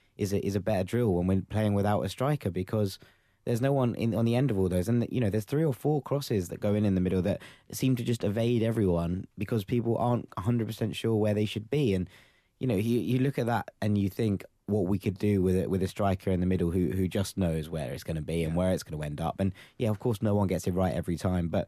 is a is a better drill when we're playing without a striker because there's no one in on the end of all those and the, you know there's three or four crosses that go in in the middle that seem to just evade everyone because people aren't 100% sure where they should be and you know you, you look at that and you think what we could do with it with a striker in the middle who who just knows where it's going to be and yeah. where it's going to end up and yeah of course no one gets it right every time but